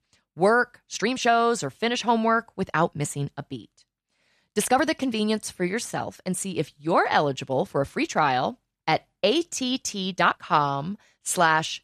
work stream shows or finish homework without missing a beat discover the convenience for yourself and see if you're eligible for a free trial at att.com slash